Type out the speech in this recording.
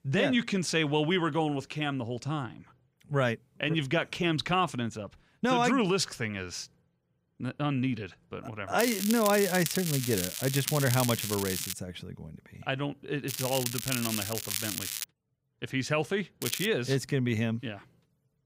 then yeah. you can say well we were going with cam the whole time right and you've got cam's confidence up no the drew I, lisk thing is unneeded but whatever i no I, I certainly get it i just wonder how much of a race it's actually going to be i don't it's all dependent on the health of bentley if he's healthy which he is it's going to be him yeah